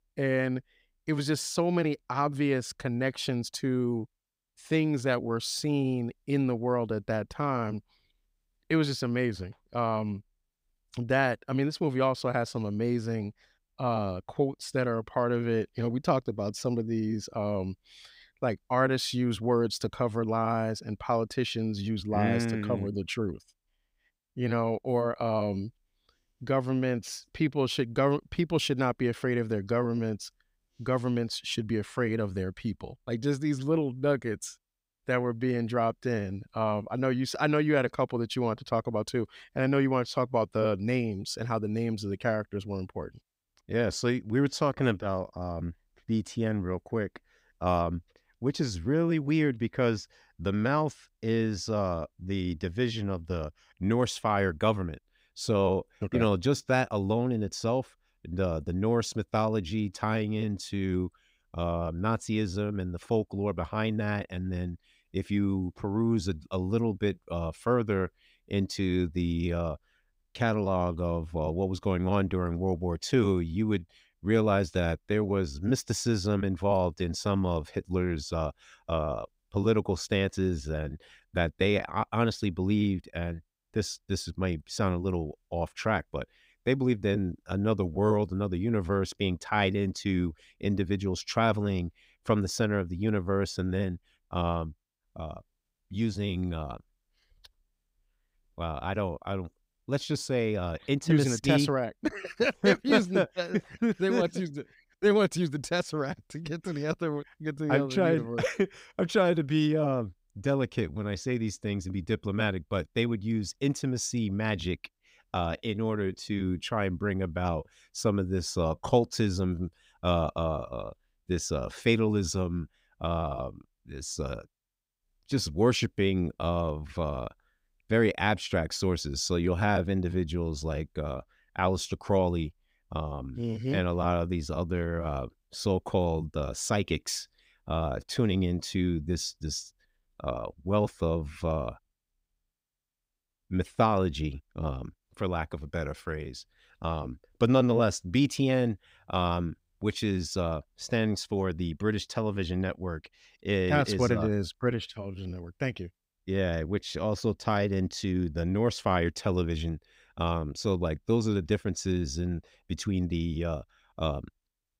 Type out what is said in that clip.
and it was just so many obvious connections to things that were seen in the world at that time it was just amazing um that i mean this movie also has some amazing uh quotes that are a part of it you know we talked about some of these um like artists use words to cover lies and politicians use lies mm. to cover the truth you know or um Governments, people should govern people should not be afraid of their governments. Governments should be afraid of their people. Like just these little nuggets that were being dropped in. Um, I know you i know you had a couple that you wanted to talk about too. And I know you want to talk about the names and how the names of the characters were important. Yeah. So we were talking about um BTN real quick, um, which is really weird because the mouth is uh, the division of the Norse fire government. So okay. you know, just that alone in itself, the the Norse mythology tying into, uh, Nazism and the folklore behind that, and then if you peruse a, a little bit uh, further into the uh, catalog of uh, what was going on during World War II, you would realize that there was mysticism involved in some of Hitler's uh, uh, political stances, and that they honestly believed and this is this might sound a little off track but they believed in another world another universe being tied into individuals traveling from the center of the universe and then um, uh, using uh, well I don't I don't let's just say uh intimacy. the tesseract using the t- they want to use the, they want to use the tesseract to get to the other, get to the I'm, other trying, universe. I'm trying to be um, Delicate when I say these things and be diplomatic, but they would use intimacy magic, uh, in order to try and bring about some of this, uh, cultism, uh, uh, uh this, uh, fatalism, um, uh, this, uh, just worshiping of, uh, very abstract sources. So you'll have individuals like, uh, Alistair Crawley, um, mm-hmm. and a lot of these other, uh, so-called, uh, psychics, uh, tuning into this, this. Uh, wealth of uh, mythology um, for lack of a better phrase. Um, but nonetheless, BTN um, which is uh, stands for the British television network it, that's is, what it uh, is British television network. thank you. Yeah, which also tied into the Norse fire television. Um, so like those are the differences in between the uh, uh,